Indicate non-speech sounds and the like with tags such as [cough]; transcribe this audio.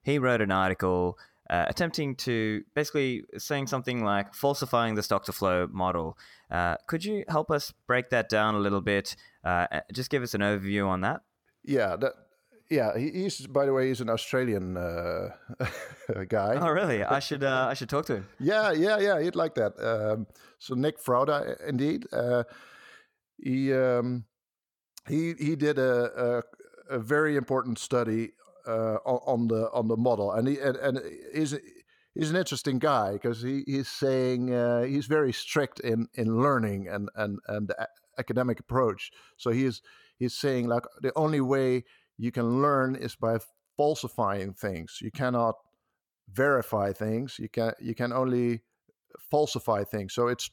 He wrote an article uh, attempting to basically saying something like falsifying the stock to flow model. Uh, could you help us break that down a little bit? Uh, just give us an overview on that. Yeah, that, yeah. He's by the way, he's an Australian uh, [laughs] guy. Oh, really? But, I should uh, I should talk to him. Yeah, yeah, yeah. He'd like that. Um, so Nick Frauda, indeed. Uh, he, um, he he did a. a a very important study uh, on the on the model and he and is and he's, he's an interesting guy because he, he's saying uh, he's very strict in in learning and and and a- academic approach so he's he's saying like the only way you can learn is by falsifying things you cannot verify things you can you can only falsify things so it's